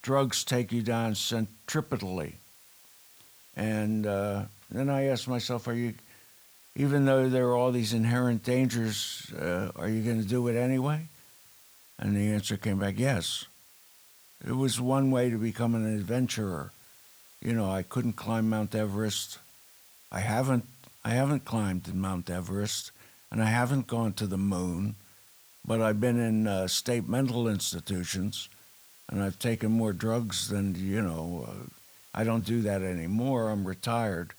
drugs take you down centripetally. And uh, then I asked myself, are you, even though there are all these inherent dangers, uh, are you going to do it anyway? and the answer came back yes it was one way to become an adventurer you know i couldn't climb mount everest i haven't i haven't climbed mount everest and i haven't gone to the moon but i've been in uh, state mental institutions and i've taken more drugs than you know uh, i don't do that anymore i'm retired